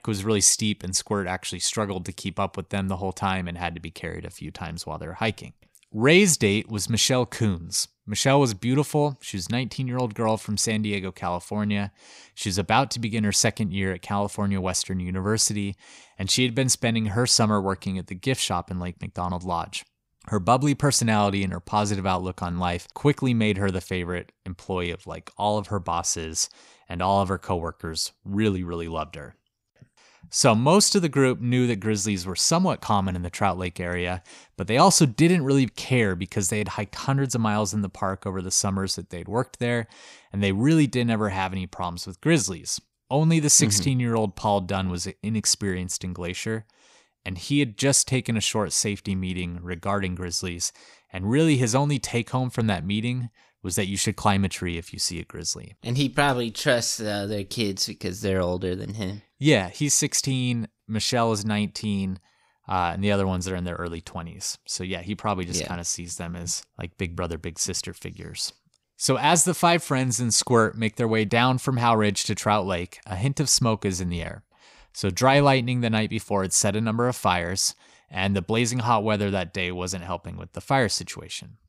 was really steep, and Squirt actually struggled to keep up with them the whole time and had to be carried a few times while they were hiking. Ray's date was Michelle Coons. Michelle was beautiful. She was a 19 year old girl from San Diego, California. She was about to begin her second year at California Western University, and she had been spending her summer working at the gift shop in Lake McDonald Lodge. Her bubbly personality and her positive outlook on life quickly made her the favorite employee of like all of her bosses and all of her coworkers really really loved her. So most of the group knew that grizzlies were somewhat common in the Trout Lake area but they also didn't really care because they had hiked hundreds of miles in the park over the summers that they'd worked there and they really didn't ever have any problems with grizzlies. Only the 16-year-old mm-hmm. Paul Dunn was inexperienced in glacier and he had just taken a short safety meeting regarding grizzlies. And really his only take home from that meeting was that you should climb a tree if you see a grizzly. And he probably trusts the other kids because they're older than him. Yeah, he's 16, Michelle is 19, uh, and the other ones are in their early 20s. So yeah, he probably just yeah. kind of sees them as like big brother, big sister figures. So as the five friends in Squirt make their way down from How Ridge to Trout Lake, a hint of smoke is in the air. So, dry lightning the night before had set a number of fires, and the blazing hot weather that day wasn't helping with the fire situation.